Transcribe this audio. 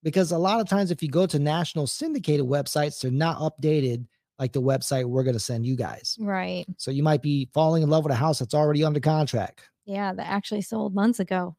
Because a lot of times, if you go to national syndicated websites, they're not updated like the website we're going to send you guys. Right. So you might be falling in love with a house that's already under contract. Yeah. That actually sold months ago.